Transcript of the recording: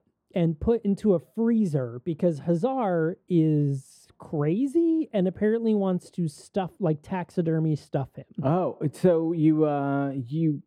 and put into a freezer because Hazar is crazy and apparently wants to stuff like taxidermy stuff him. Oh, so you uh you